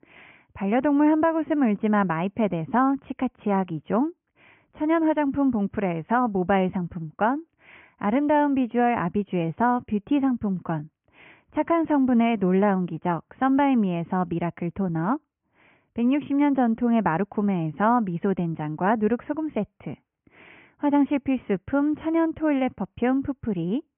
반려동물 한바구스 물지마 마이패드에서 치카치아 기종. 천연 화장품 봉프레에서 모바일 상품권. 아름다운 비주얼 아비주에서 뷰티 상품권. 착한 성분의 놀라운 기적 선바이미에서 미라클 토너. 160년 전통의 마루코메에서 미소 된장과 누룩소금 세트. 화장실 필수품 천연 토일렛 퍼퓸 푸프리.